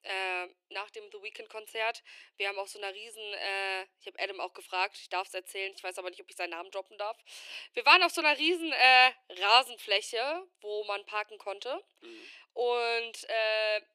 Äh, nach dem The Weekend-Konzert, wir haben auch so einer riesen, äh, ich habe Adam auch gefragt, ich darf es erzählen, ich weiß aber nicht, ob ich seinen Namen droppen darf. Wir waren auf so einer riesen äh, Rasenfläche, wo man parken konnte mhm. und